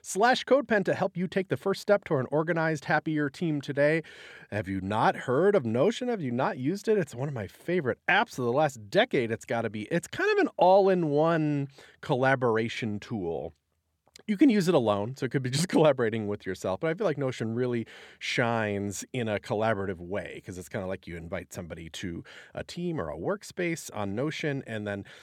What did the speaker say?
to help you take the first step toward an organized, happier team today. Have you not heard of Notion? Have you not used it? It's one of my favorite apps of the last decade. It's got to be. It's kind of an all-in-one collaboration tool you can use it alone so it could be just collaborating with yourself but i feel like notion really shines in a collaborative way because it's kind of like you invite somebody to a team or a workspace on notion and then